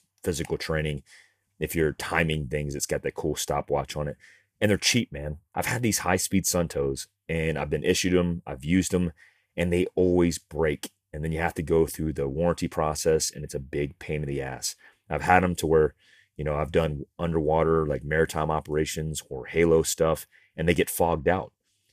physical training, if you're timing things, it's got that cool stopwatch on it. And they're cheap, man. I've had these high speed Suntos, and I've been issued them, I've used them, and they always break. And then you have to go through the warranty process, and it's a big pain in the ass. I've had them to where you know i've done underwater like maritime operations or halo stuff and they get fogged out